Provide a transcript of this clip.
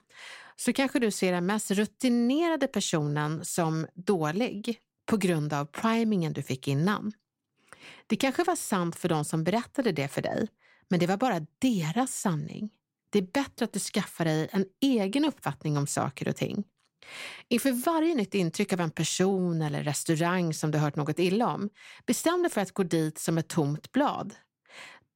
så kanske du ser den mest rutinerade personen som dålig på grund av primingen du fick innan. Det kanske var sant för de som berättade det för dig, men det var bara deras sanning. Det är bättre att du skaffar dig en egen uppfattning om saker och ting. Inför varje nytt intryck av en person eller restaurang som du hört något illa om, bestäm dig för att gå dit som ett tomt blad.